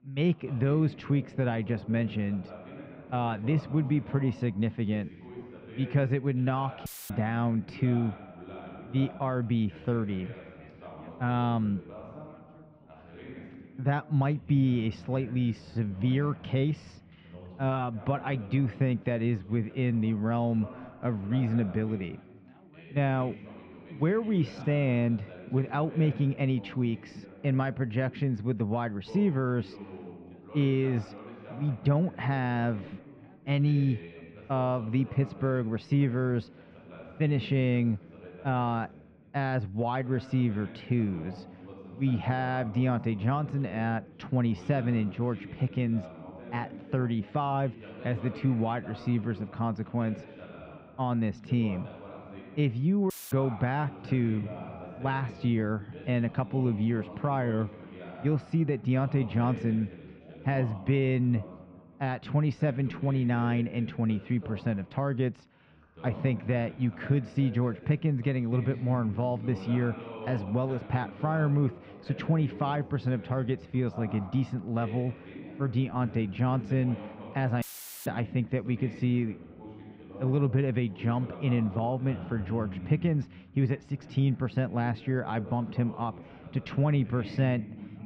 make those tweaks that I just mentioned, uh this would be pretty significant. Because it would knock him down to the RB30. Um, that might be a slightly severe case, uh, but I do think that is within the realm of reasonability. Now, where we stand without making any tweaks in my projections with the wide receivers is we don't have any. Of the Pittsburgh receivers finishing uh, as wide receiver twos. We have Deontay Johnson at 27 and George Pickens at 35 as the two wide receivers of consequence on this team. If you were go back to last year and a couple of years prior, you'll see that Deontay Johnson has been. At 27, 29, and 23% of targets. I think that you could see George Pickens getting a little bit more involved this year, as well as Pat Fryermuth. So 25% of targets feels like a decent level for Deontay Johnson. As mentioned, I think that we could see a little bit of a jump in involvement for George Pickens. He was at 16% last year. I bumped him up to 20%.